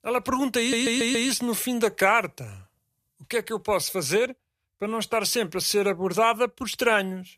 Ela pergunta isso no fim da carta. O que é que eu posso fazer para não estar sempre a ser abordada por estranhos?